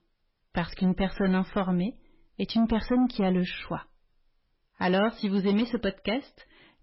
Parce qu'une personne informée est une personne qui a le choix. Alors, si vous aimez ce podcast,